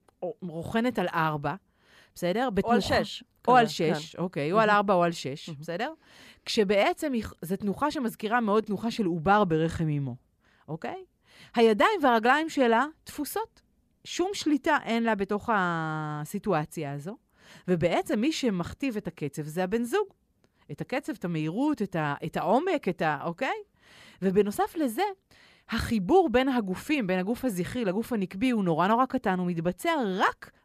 רוכנת על ארבע, בסדר? בתנוחה... או על שש. או על שש, אוקיי, או על ארבע או על שש, בסדר? כשבעצם זו תנוחה שמזכירה מאוד תנוחה של עובר ברחם אימו אוקיי? הידיים והרגליים שלה תפוסות. שום שליטה אין לה בתוך הסיטואציה הזו, ובעצם מי שמכתיב את הקצב זה הבן זוג. את הקצב, את המהירות, את העומק, את ה... אוקיי? ובנוסף לזה, החיבור בין הגופים, בין הגוף הזכי לגוף הנקבי, הוא נורא נורא קטן, הוא מתבצע רק